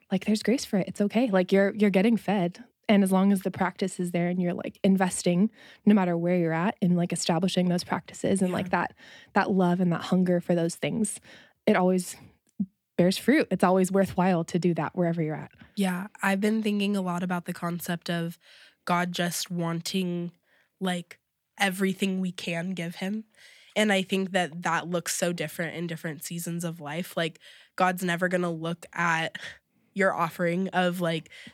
like there's grace for it it's okay like you're you're getting fed and as long as the practice is there and you're like investing no matter where you're at in like establishing those practices and yeah. like that that love and that hunger for those things it always Bears fruit. It's always worthwhile to do that wherever you're at. Yeah. I've been thinking a lot about the concept of God just wanting like everything we can give him. And I think that that looks so different in different seasons of life. Like, God's never going to look at your offering of like